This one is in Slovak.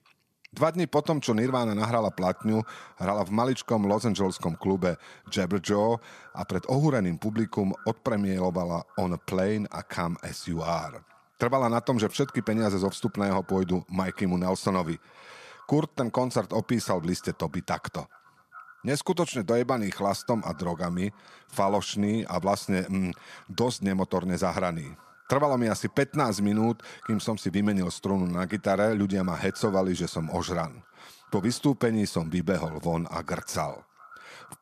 Dva dní potom, čo Nirvana nahrala platňu, hrala v maličkom Los Angeleskom klube Jabber Joe a pred ohúreným publikum odpremiélovala On a Plane a Come As You Are. Trvala na tom, že všetky peniaze zo vstupného pôjdu Mikeymu Nelsonovi. Kurt ten koncert opísal v liste Toby takto. Neskutočne dojebaný chlastom a drogami, falošný a vlastne mm, dosť nemotorne zahraný. Trvalo mi asi 15 minút, kým som si vymenil strunu na gitare, ľudia ma hecovali, že som ožran. Po vystúpení som vybehol von a grcal. V